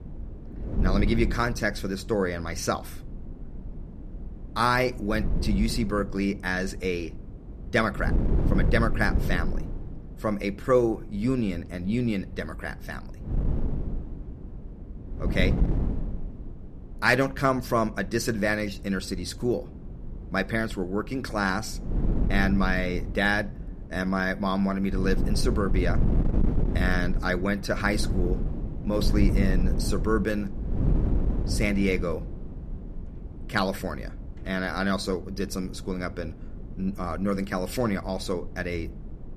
Now, let me give you context for this story and myself. I went to UC Berkeley as a Democrat from a Democrat family, from a pro union and union Democrat family. Okay? I don't come from a disadvantaged inner city school. My parents were working class, and my dad and my mom wanted me to live in suburbia. And I went to high school, mostly in suburban San Diego, California. And I, I also did some schooling up in uh, Northern California, also at a